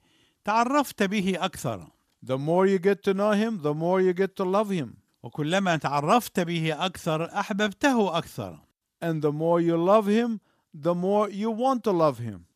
تعرفت به اكثر. The more you get to know him, the more you get to love him. أكثر, أكثر. And the more you love him, the more you want to love